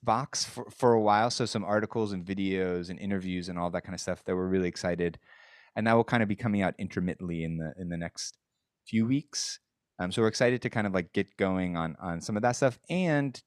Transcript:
box for, for a while so some articles and videos and interviews and all that kind of stuff that we're really excited and that will kind of be coming out intermittently in the in the next few weeks um, so we're excited to kind of like get going on on some of that stuff and